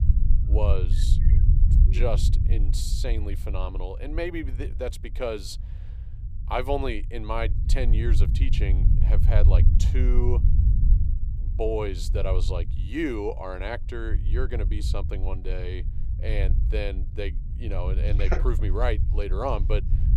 was just insanely phenomenal and maybe th- that's because I've only in my 10 years of teaching have had like two boys that I was like you are an actor you're gonna be something one day and then they you know and, and they prove me right later on but